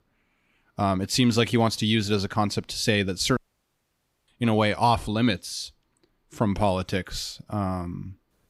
Um, It seems like he wants to use it as a concept to say that certain in a way, off limits from politics. Um,